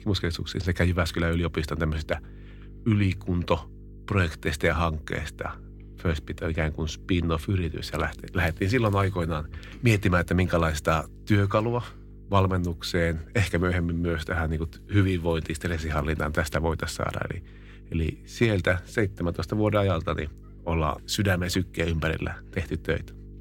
sekä Jyväskylän yliopiston tämmöisistä ylikunto- projekteista ja hankkeesta, First Bit on ikään kuin spin-off yritys. Ja lähdettiin silloin aikoinaan miettimään, että minkälaista työkalua valmennukseen, ehkä myöhemmin myös tähän niin kuin tästä voitaisiin saada. Eli, eli, sieltä 17 vuoden ajalta niin ollaan sydämen sykkeen ympärillä tehty töitä.